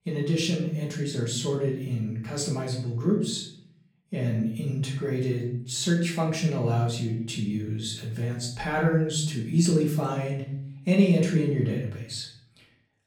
In addition, entries are sorted in customizable groups. An integrated search function allows you to use advanced patterns to easily find any entry in your database.